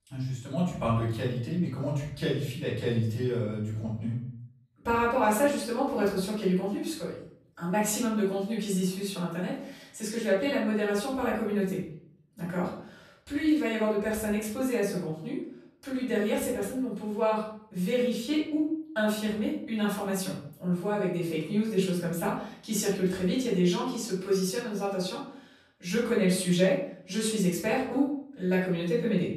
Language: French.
Justement, tu parles de qualité, mais comment tu qualifies la qualité euh, du contenu? Par rapport à ça, justement, pour être sûr qu'il y ait du contenu, puisqu'il y a un maximum de contenu qui se diffuse sur internet, c'est ce que je vais appeler la modération par la communauté. D'accord? Plus il va y avoir de personnes exposées à ce contenu, plus derrière ces personnes vont pouvoir vérifier ou infirmer une information. On le voit avec des fake news, des choses comme ça, qui circulent très vite. Il y a des gens qui se positionnent en disant, attention, je connais le sujet, je suis expert ou la communauté peut m'aider.